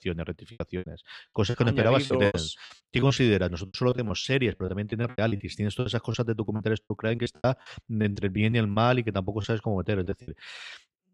rectificaciones, cosas que Han no esperabas si sí tienes ¿Qué consideras? Nosotros solo tenemos series, pero también tiene realities, tienes todas esas cosas de documentales True Crime que está entre el bien y el mal y que tampoco sabes cómo meter, es decir.